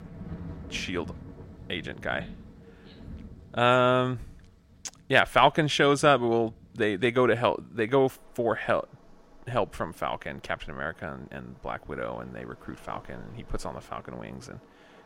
shield agent guy um. Yeah, Falcon shows up. well they? They go to help. They go for help, help from Falcon, Captain America, and, and Black Widow, and they recruit Falcon, and he puts on the Falcon wings, and